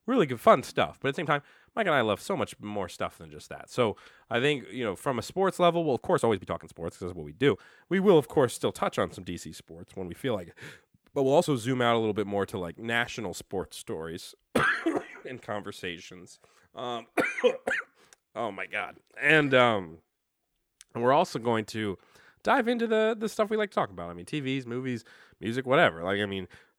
Really good fun stuff, but at the same time, Mike and I love so much more stuff than just that. So I think you know, from a sports level, we'll of course always be talking sports because that's what we do. We will of course still touch on some DC sports when we feel like it, but we'll also zoom out a little bit more to like national sports stories and conversations. Um, oh my god! And um, we're also going to dive into the the stuff we like to talk about. I mean, TVs, movies, music, whatever. Like, I mean.